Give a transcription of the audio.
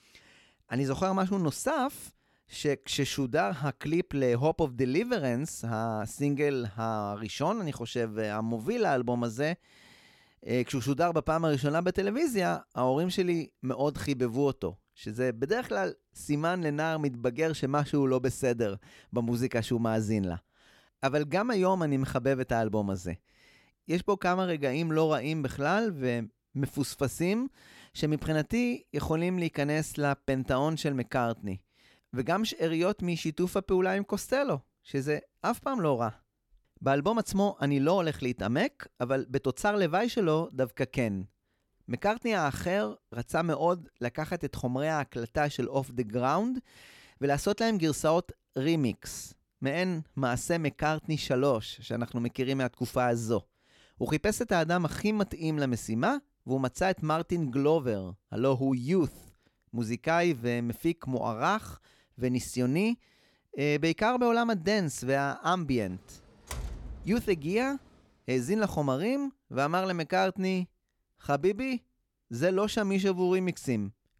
אני זוכר משהו נוסף, שכששודר הקליפ ל hope of Deliverance, הסינגל הראשון, אני חושב, המוביל לאלבום הזה, כשהוא שודר בפעם הראשונה בטלוויזיה, ההורים שלי מאוד חיבבו אותו, שזה בדרך כלל סימן לנער מתבגר שמשהו לא בסדר במוזיקה שהוא מאזין לה. אבל גם היום אני מחבב את האלבום הזה. יש פה כמה רגעים לא רעים בכלל ומפוספסים, שמבחינתי יכולים להיכנס לפנתאון של מקארטני. וגם שאריות משיתוף הפעולה עם קוסטלו, שזה אף פעם לא רע. באלבום עצמו אני לא הולך להתעמק, אבל בתוצר לוואי שלו דווקא כן. מקארטני האחר רצה מאוד לקחת את חומרי ההקלטה של Off The Ground ולעשות להם גרסאות רימיקס, מעין מעשה מקארטני 3 שאנחנו מכירים מהתקופה הזו. הוא חיפש את האדם הכי מתאים למשימה, והוא מצא את מרטין גלובר, הלו הוא youth, מוזיקאי ומפיק מוערך, וניסיוני, בעיקר בעולם הדנס והאמביאנט. יות' הגיע, האזין לחומרים ואמר למקארטני, חביבי, זה לא שמיש מי מקסים,